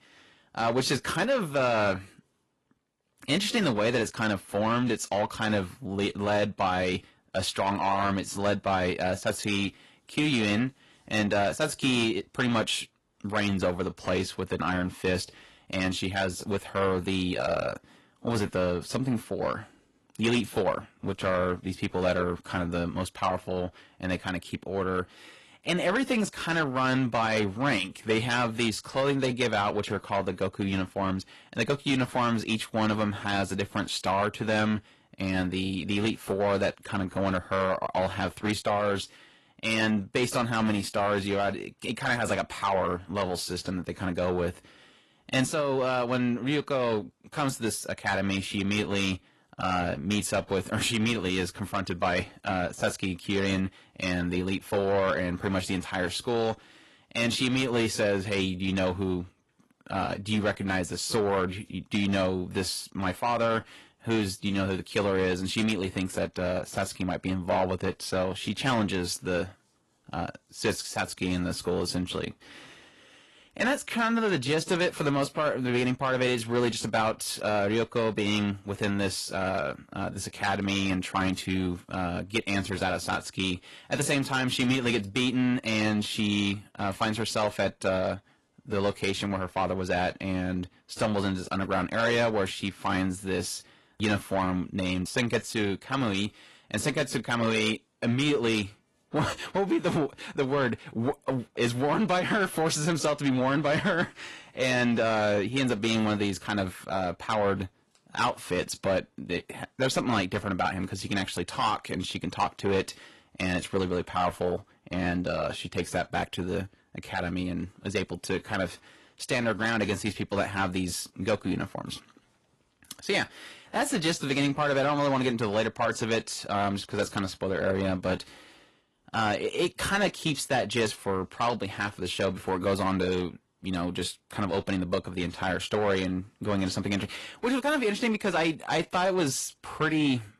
uh, which is kind of uh, interesting the way that it's kind of formed. It's all kind of le- led by a strong arm, it's led by uh, Satsuki Kiryuin, and uh, Satsuki pretty much reigns over the place with an iron fist and she has with her the uh what was it the something four the elite four which are these people that are kind of the most powerful and they kind of keep order and everything's kind of run by rank they have these clothing they give out which are called the goku uniforms and the goku uniforms each one of them has a different star to them and the the elite four that kind of go under her all have three stars and based on how many stars you add, it, it kind of has like a power level system that they kind of go with. And so uh, when Ryuko comes to this academy, she immediately uh, meets up with, or she immediately is confronted by uh, Sasuke Kirin and the Elite Four and pretty much the entire school. And she immediately says, Hey, do you know who, uh, do you recognize this sword? Do you, do you know this, my father? who's, do you know who the killer is? and she immediately thinks that uh, satsuki might be involved with it. so she challenges the Sisk uh, satsuki in the school, essentially. and that's kind of the gist of it, for the most part, the beginning part of it. it's really just about uh, ryoko being within this, uh, uh, this academy and trying to uh, get answers out of satsuki. at the same time, she immediately gets beaten and she uh, finds herself at uh, the location where her father was at and stumbles into this underground area where she finds this, Uniform named Senketsu Kamui, and Senketsu Kamui immediately what, what would be the the word is worn by her forces himself to be worn by her, and uh, he ends up being one of these kind of uh, powered outfits. But they, there's something like different about him because he can actually talk, and she can talk to it, and it's really really powerful. And uh, she takes that back to the academy and is able to kind of stand her ground against these people that have these Goku uniforms. So yeah. That's the gist. The beginning part of it. I don't really want to get into the later parts of it, um, just because that's kind of spoiler area. But uh, it, it kind of keeps that gist for probably half of the show before it goes on to, you know, just kind of opening the book of the entire story and going into something interesting. Which was kind of interesting because I, I thought it was pretty